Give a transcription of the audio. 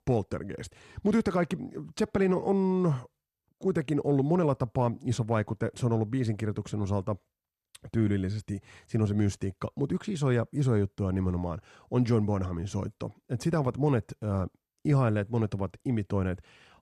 poltergeist. Mutta yhtä kaikki, Zeppelin on, on kuitenkin ollut monella tapaa iso vaikutte. Se on ollut biisin osalta tyylillisesti, siinä on se mystiikka, mutta yksi isoja, isoja juttuja nimenomaan on John Bonhamin soitto. Et sitä ovat monet ihailleet, monet ovat imitoineet,